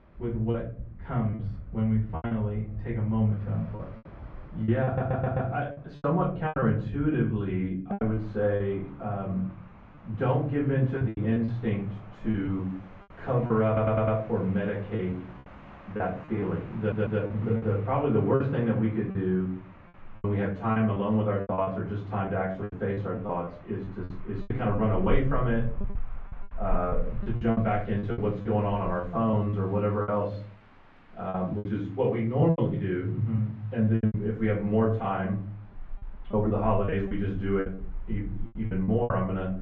with what? comes when we finally take a moment to unplug yeah I, somewhat counterintuitively i would say um, don't give in to the instinct to cover up or medicate that feeling the the, mm. the probably the worst thing that we could do when we have time alone with our thoughts or just time to actually face our thoughts is to is to kind of run away from it uh, to jump back into what's going on on our phones or whatever else um, which is what we normally do mm-hmm. and then if we have more time over the holidays we just do it ev- even more i'm gonna